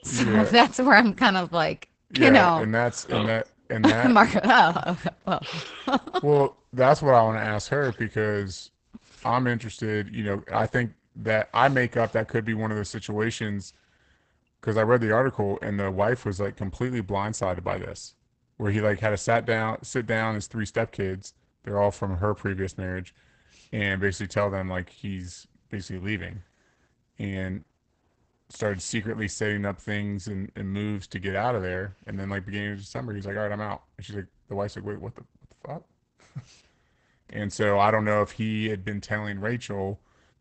So that's where I'm kind of like, you yeah. know, and that's, and oh. that, and that, oh, well. well, that's what I want to ask her because I'm interested, you know, I think that I make up, that could be one of those situations. Cause I read the article and the wife was like completely blindsided by this, where he like had to sat down, sit down his three stepkids. They're all from her previous marriage. And basically tell them like he's basically leaving and started secretly setting up things and, and moves to get out of there and then like beginning of december he's like all right i'm out and she's like the wife's like wait what the, what the fuck? and so i don't know if he had been telling rachel